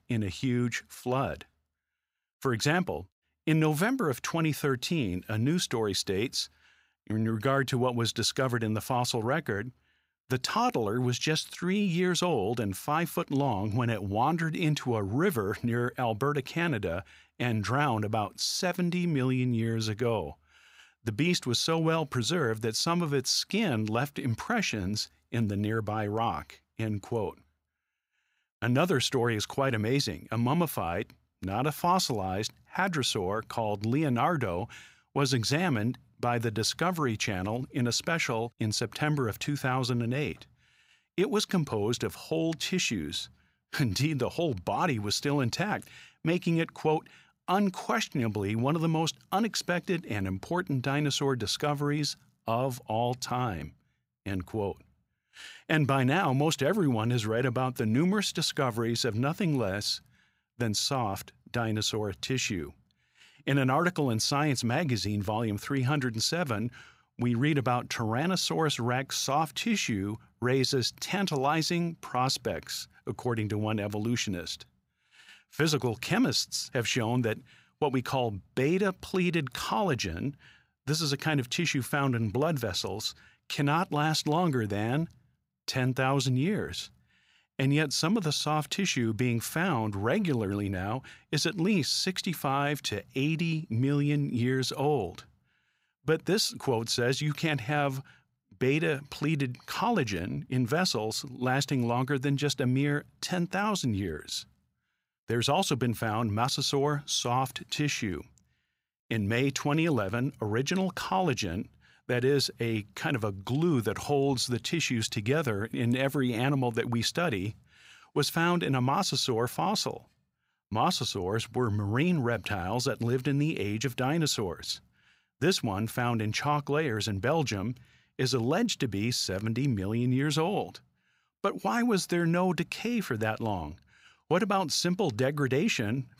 in a huge flood. For example, in November of 2013 a news story states in regard to what was discovered in the fossil record the toddler was just three years old and five foot long when it wandered into a river near Alberta, Canada, and drowned about 70 million years ago. The beast was so well preserved that some of its skin left impressions in the nearby rock. End quote. Another story is quite amazing. A mummified, not a fossilized, hadrosaur called Leonardo was examined. By the Discovery Channel in a special in September of 2008. It was composed of whole tissues. Indeed, the whole body was still intact, making it, quote, unquestionably one of the most unexpected and important dinosaur discoveries of all time, end quote. And by now, most everyone has read about the numerous discoveries of nothing less than soft dinosaur tissue. In an article in Science Magazine, Volume 307, we read about Tyrannosaurus Rex soft tissue raises tantalizing prospects, according to one evolutionist. Physical chemists have shown that what we call beta pleated collagen, this is a kind of tissue found in blood vessels, cannot last longer than 10,000 years. And yet, some of the soft tissue being found regularly now is at least 65 to 80 million years old. But this quote says you can't have beta pleated collagen in vessels lasting longer than just a mere 10,000 years. There's also been found Massasaur soft tissue. In May 2011, original collagen. That is, a kind of a glue that holds the tissues together in every animal that we study, was found in a mosasaur fossil. Mosasaurs were marine reptiles that lived in the age of dinosaurs. This one, found in chalk layers in Belgium, is alleged to be 70 million years old. But why was there no decay for that long? What about simple degradation